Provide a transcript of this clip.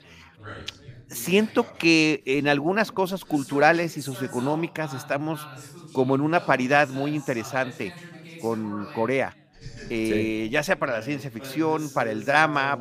siento que en algunas cosas culturales y socioeconómicas estamos como en una paridad muy interesante con Corea, eh, sí. ya sea para la ciencia ficción, para el drama,